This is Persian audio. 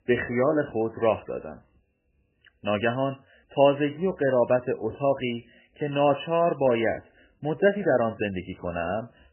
به خیال خود راه دادم ناگهان تازگی و قرابت اتاقی که ناچار باید مدتی در آن زندگی کنم